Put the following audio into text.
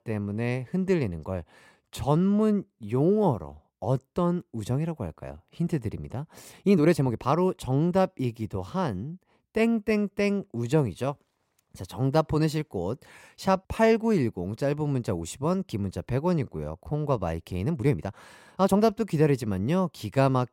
흔들리는 걸 전문 용어로 어떤 우정이라고 할까요 힌트 드립니다 이 노래 제목이 바로 정답이기도 한 땡땡땡 우정이죠. 자 정답 보내실 곳샵8910 짧은 문자 50원 긴문자 100원이고요 콩과 마이케이는 무료입니다 아, 정답도 기다리지만요 기가